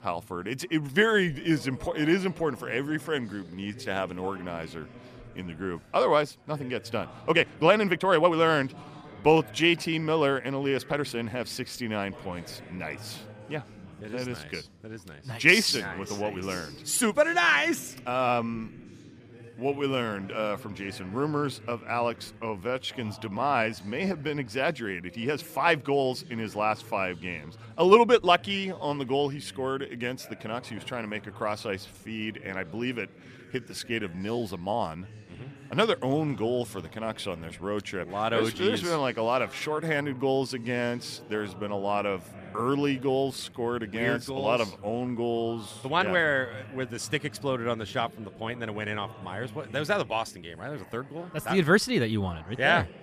Halford. It's very is important. It is important for every friend group needs to have an organizer in the group. Otherwise, nothing gets done. Okay, Glenn and Victoria. What we learned: both J T. Miller and Elias Pedersen have sixty nine points. Nice. Yeah. It that is, is nice. good that is nice, nice. jason nice. with the, what nice. we learned super nice um, what we learned uh, from jason rumors of alex Ovechkin's demise may have been exaggerated he has five goals in his last five games a little bit lucky on the goal he scored against the canucks he was yeah. trying to make a cross ice feed and i believe it hit the skate of nils amon mm-hmm. another own goal for the canucks on this road trip a lot of there's been like a lot of shorthanded goals against there's been a lot of Early goals scored against goals. a lot of own goals. The one yeah. where where the stick exploded on the shot from the point and then it went in off Myers. What, that was at the Boston game, right? There's a third goal. That's that... the adversity that you wanted, right? Yeah.